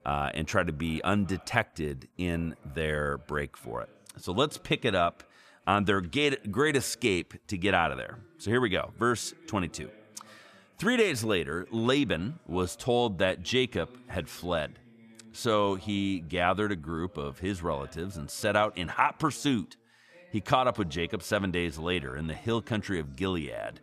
uh, and try to be undetected in their break for it. So let's pick it up. On their great escape to get out of there. So here we go, verse 22. Three days later, Laban was told that Jacob had fled. So he gathered a group of his relatives and set out in hot pursuit. He caught up with Jacob seven days later in the hill country of Gilead.